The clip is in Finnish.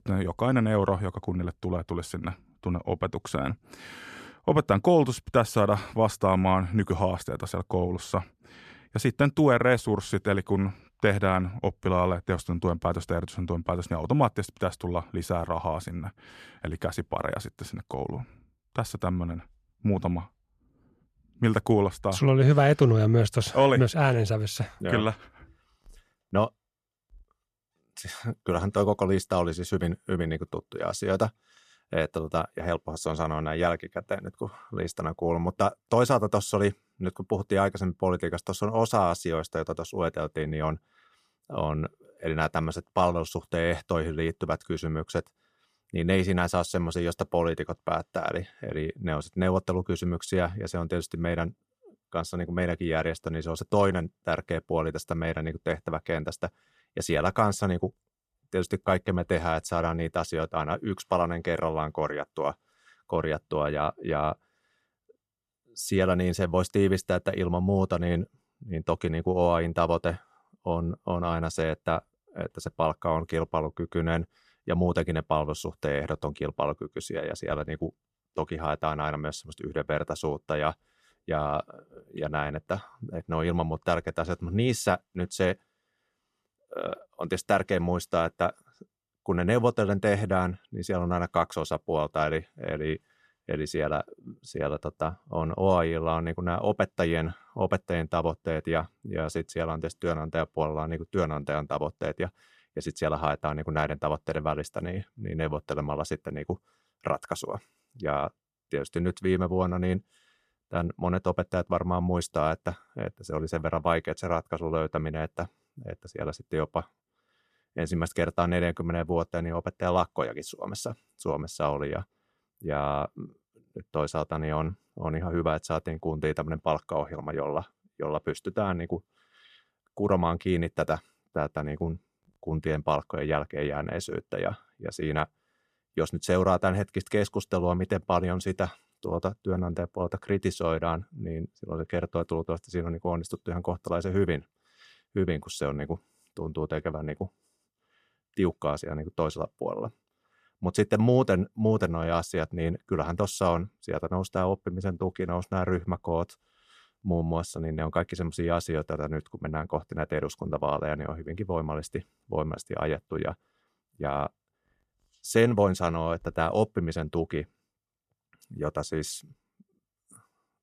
jokainen euro, joka kunnille tulee, tulee sinne tunne opetukseen. Opettajan koulutus pitäisi saada vastaamaan nykyhaasteita siellä koulussa. Ja sitten tuen resurssit, eli kun tehdään oppilaalle teostun tuen päätöstä ja erityisen tuen päätös, niin automaattisesti pitäisi tulla lisää rahaa sinne, eli käsipareja sitten sinne kouluun. Tässä tämmöinen muutama miltä kuulostaa. Sulla oli hyvä etunoja myös tuossa myös äänensävissä. Joo. Kyllä. No, siis, kyllähän tuo koko lista oli siis hyvin, hyvin niinku tuttuja asioita. Että tota, ja helppoa on sanoa näin jälkikäteen nyt, kun listana kuuluu. Mutta toisaalta tuossa oli, nyt kun puhuttiin aikaisemmin politiikasta, tuossa on osa asioista, joita tuossa ueteltiin, niin on, on, eli nämä tämmöiset palvelussuhteen ehtoihin liittyvät kysymykset niin ne ei sinänsä ole semmoisia, joista poliitikot päättää, eli, eli ne on sitten neuvottelukysymyksiä, ja se on tietysti meidän kanssa, niin kuin meidänkin järjestö, niin se on se toinen tärkeä puoli tästä meidän niin kuin tehtäväkentästä, ja siellä kanssa niin kuin tietysti kaikki me tehdään, että saadaan niitä asioita aina yksi palanen kerrallaan korjattua, korjattua. Ja, ja siellä niin se voisi tiivistää, että ilman muuta, niin, niin toki oain niin tavoite on, on aina se, että, että se palkka on kilpailukykyinen, ja muutenkin ne palvelussuhteen ehdot on kilpailukykyisiä ja siellä niinku, toki haetaan aina myös sellaista yhdenvertaisuutta ja, ja, ja näin, että, että ne on ilman muuta tärkeitä asioita, mutta niissä nyt se ö, on tietysti tärkein muistaa, että kun ne neuvotellen tehdään, niin siellä on aina kaksi osapuolta, eli, eli, eli siellä, siellä tota on OAJilla on niinku nämä opettajien, opettajien tavoitteet ja, ja sitten siellä on tietysti työnantajapuolella niinku työnantajan tavoitteet ja ja sitten siellä haetaan niinku näiden tavoitteiden välistä niin, niin neuvottelemalla sitten niinku ratkaisua. Ja tietysti nyt viime vuonna niin tämän monet opettajat varmaan muistaa, että, että se oli sen verran vaikea se ratkaisun löytäminen, että, että, siellä sitten jopa ensimmäistä kertaa 40 vuoteen niin opettajan lakkojakin Suomessa, Suomessa oli ja, ja toisaalta niin on, on, ihan hyvä, että saatiin kuntiin tämmöinen palkkaohjelma, jolla, jolla pystytään niinku kuromaan kiinni tätä, tätä niinku kuntien palkkojen jälkeen jääneisyyttä. Ja, ja, siinä, jos nyt seuraa tän hetkistä keskustelua, miten paljon sitä tuota työnantajapolta kritisoidaan, niin silloin se kertoo, että luultavasti siinä on niin onnistuttu ihan kohtalaisen hyvin, hyvin kun se on niin kuin, tuntuu tekevän niin tiukkaa niin toisella puolella. Mutta sitten muuten, muuten nuo asiat, niin kyllähän tuossa on, sieltä noustaa oppimisen tuki, nousi nämä ryhmäkoot, muun muassa, niin ne on kaikki sellaisia asioita, että nyt kun mennään kohti näitä eduskuntavaaleja, niin on hyvinkin voimallisesti ajettu, ja, ja sen voin sanoa, että tämä oppimisen tuki, jota siis